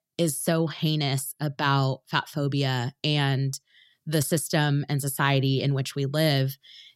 is so heinous about fat phobia and the system and society in which we live